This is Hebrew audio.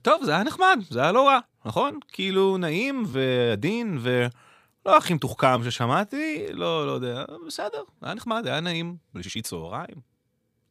טוב, זה היה נחמד, זה היה לא רע, נכון? כאילו נעים ועדין ולא הכי מתוחכם ששמעתי, לא, לא יודע, בסדר, היה נחמד, היה נעים. ולשישי צהריים?